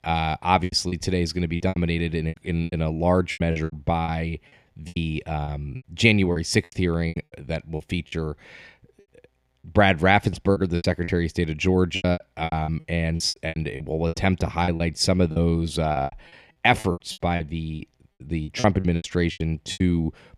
uh, obviously, today is going to be dominated in a, in in a large measure by the um, January sixth hearing that will feature Brad Raffensberger, the Secretary of State of Georgia, um, and and it will attempt to highlight some of those uh, efforts by the the Trump administration to